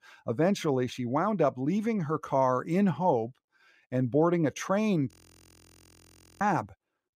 Eventually, she wound up leaving her car in Hope and boarding a train cab.